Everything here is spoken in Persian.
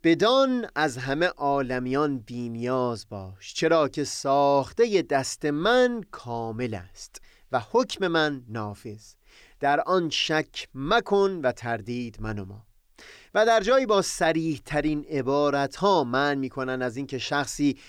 بدان از همه عالمیان بینیاز باش چرا که ساخته دست من کامل است و حکم من نافذ در آن شک مکن و تردید منو و در جایی با سریح ترین عبارت ها من می کنن از اینکه